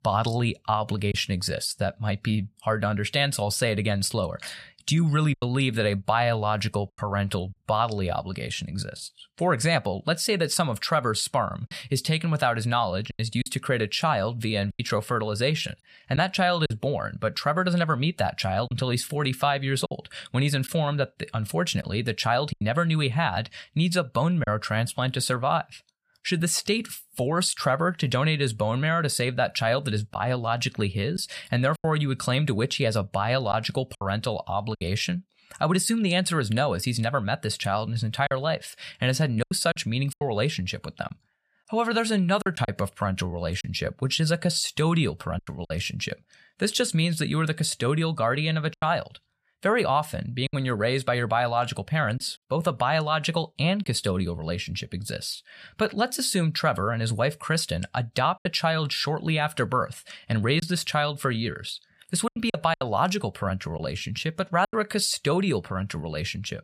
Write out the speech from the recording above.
bodily obligation exists? That might be hard to understand, so I'll say it again slower. Do you really believe that a biological, parental, bodily obligation exists? For example, let's say that some of Trevor's sperm is taken without his knowledge and is used to create a child via in vitro fertilization. And that child is born, but Trevor doesn't ever meet that child until he's 45 years old, when he's informed that, the, unfortunately, the child he never knew he had needs a bone marrow transplant to survive. Should the state force Trevor to donate his bone marrow to save that child that is biologically his, and therefore you would claim to which he has a biological parental obligation? I would assume the answer is no, as he's never met this child in his entire life and has had no such meaningful relationship with them. However, there's another type of parental relationship, which is a custodial parental relationship. This just means that you are the custodial guardian of a child. Very often, being when you're raised by your biological parents, both a biological and custodial relationship exists. But let's assume Trevor and his wife Kristen adopt a child shortly after birth and raise this child for years. This wouldn't be a biological parental relationship, but rather a custodial parental